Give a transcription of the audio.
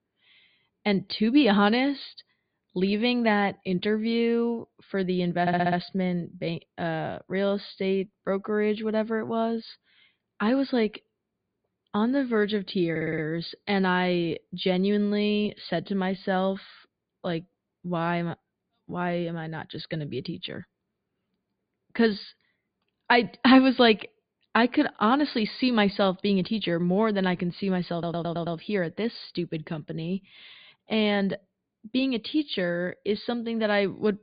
And to be honest, Leaving that interview for the investment bank, uh, real estate brokerage, whatever it was, I was like on the verge of tears, and I genuinely said to myself, like, why, am I, why am I not just going to be a teacher? Because I, I was like, I could honestly see myself being a teacher more than I can see myself here at this stupid company, and. Being a teacher is something that I would